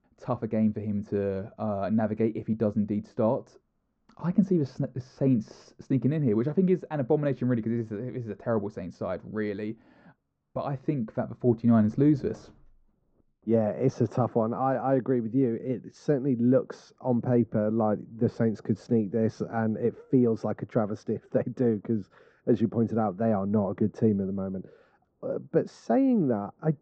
tougher game for him to uh, navigate if he does indeed start. I can see the Saints sneaking in here, which I think is an abomination, really, because this is a, this is a terrible Saints side, really. But I think that the 49ers lose this. Yeah, it's a tough one. I, I agree with you. It certainly looks on paper like the Saints could sneak this, and it feels like a travesty if they do, because as you pointed out, they are not a good team at the moment. Uh, but saying that, I